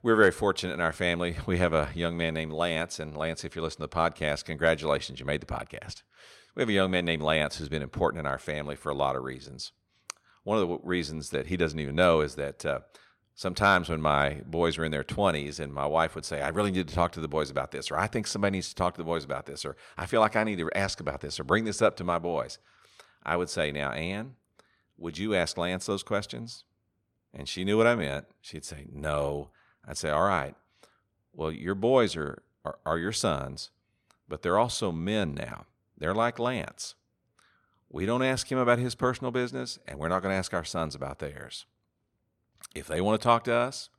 We're very fortunate in our family. We have a young man named Lance. And Lance, if you listen to the podcast, congratulations, you made the podcast. We have a young man named Lance who's been important in our family for a lot of reasons. One of the reasons that he doesn't even know is that uh, sometimes when my boys were in their 20s and my wife would say, I really need to talk to the boys about this, or I think somebody needs to talk to the boys about this, or I feel like I need to ask about this, or bring this up to my boys. I would say, Now, Ann, would you ask Lance those questions? And she knew what I meant. She'd say, No. I'd say all right. Well, your boys are, are are your sons, but they're also men now. They're like Lance. We don't ask him about his personal business, and we're not going to ask our sons about theirs. If they want to talk to us,